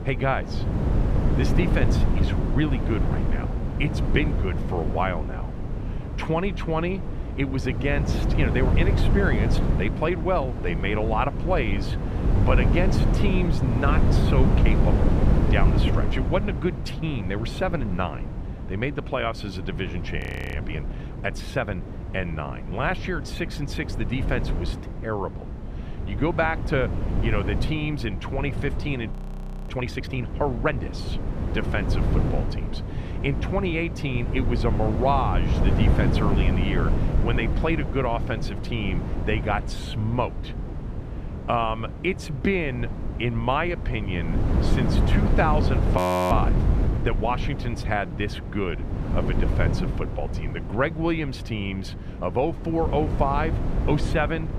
Hey, guys, this defense is really good right now. It's been good for a while now. 2020, it was against, you know, they were inexperienced. They played well. They made a lot of plays, but against teams not so capable down the stretch. It wasn't a good team. They were seven and nine. They made the playoffs as a division champion at seven and nine last year at six and six the defense was terrible you go back to you know the teams in 2015 and 2016 horrendous defensive football teams in 2018 it was a mirage the defense early in the year when they played a good offensive team they got smoked um, it's been in my opinion since 2005 that Washington's had this good of a defensive football team. The Greg Williams teams of 04, 05, 07,